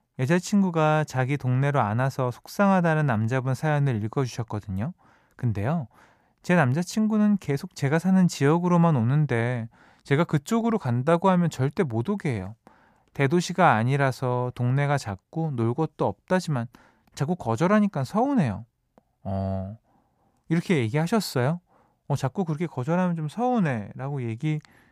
여자친구가 자기 동네로 안 와서 속상하다는 남자분 사연을 읽어주셨거든요. 근데요, 제 남자친구는 계속 제가 사는 지역으로만 오는데 제가 그쪽으로 간다고 하면 절대 못 오게 해요. 대도시가 아니라서 동네가 작고 놀 것도 없다지만 자꾸 거절하니까 서운해요. 어 이렇게 얘기하셨어요. 어 자꾸 그렇게 거절하면 좀 서운해라고